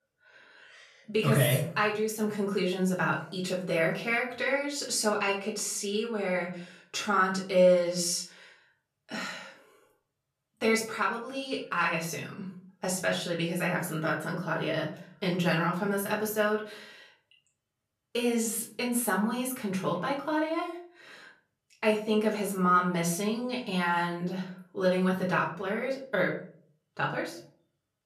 Because I drew some conclusions about each of their characters. So I could see where Trant is. There's probably, I assume, especially because I have some thoughts on Claudia in general from this episode. Is in some ways controlled by Claudia. I think of his mom missing and living with the Dopplers or Dopplers.